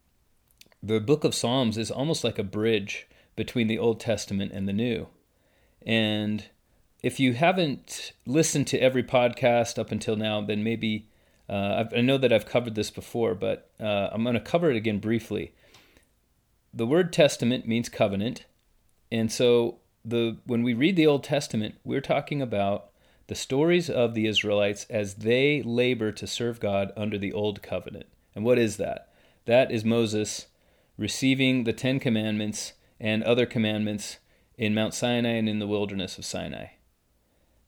the book of Psalms is almost like a bridge between the Old Testament and the New. And if you haven't listened to every podcast up until now, then maybe uh, I've, I know that I've covered this before, but uh, I'm going to cover it again briefly. The word Testament means covenant. And so, the, when we read the Old Testament, we're talking about the stories of the Israelites as they labor to serve God under the Old Covenant. And what is that? That is Moses receiving the Ten Commandments and other commandments in Mount Sinai and in the wilderness of Sinai.